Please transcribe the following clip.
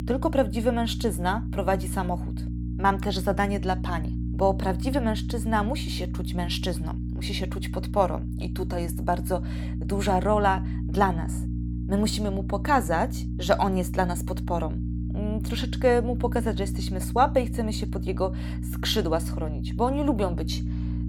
Tylko prawdziwy mężczyzna prowadzi samochód. Mam też zadanie dla pani, bo prawdziwy mężczyzna musi się czuć mężczyzną, musi się czuć podporą i tutaj jest bardzo duża rola dla nas. My musimy mu pokazać, że on jest dla nas podporą. Troszeczkę mu pokazać, że jesteśmy słabe i chcemy się pod jego skrzydła schronić, bo oni lubią być